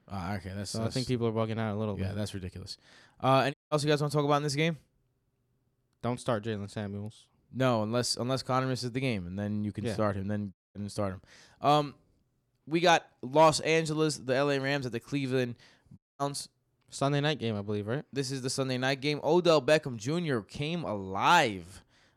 Ah, okay. That's, so that's I think people are bugging out a little yeah, bit. Yeah, that's ridiculous. Uh, anyone else you guys want to talk about in this game? Don't start Jalen Samuels. No, unless unless Connor misses the game, and then you can yeah. start him. Then go ahead and start him. Um, we got Los Angeles, the LA Rams at the Cleveland Browns. Sunday night game, I believe, right? This is the Sunday night game. Odell Beckham Jr. came alive